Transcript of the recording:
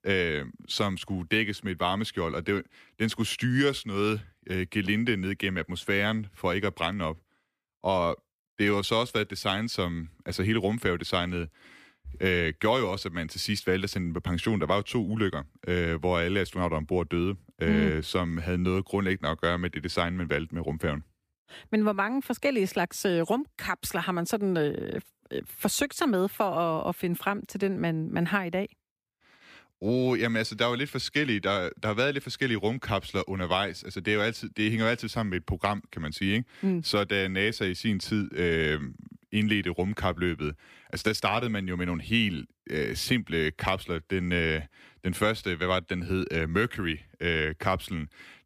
Mm-hmm. Øh, som skulle dækkes med et varmeskjold, og det, den skulle styres noget øh, gelinde ned gennem atmosfæren for ikke at brænde op. Og det var så også været et design, som altså hele rumfærgedesignet det gjorde jo også, at man til sidst valgte at sende på pension. Der var jo to ulykker, hvor alle astrofaget ombord døde, mm. som havde noget grundlæggende at gøre med det design, man valgte med rumfærgen. Men hvor mange forskellige slags rumkapsler har man sådan øh, øh, forsøgt sig med for at, at finde frem til den, man, man har i dag? Oh, jamen, altså, der var lidt forskellige, der der har været lidt forskellige rumkapsler undervejs. Altså det er jo altid, det hænger jo altid sammen med et program, kan man sige. Ikke? Mm. Så da NASA i sin tid øh, indledte rumkapløbet, altså, der startede man jo med nogle helt øh, simple kapsler. Den, øh, den første, hvad var det, den hed øh, Mercury øh, kapslen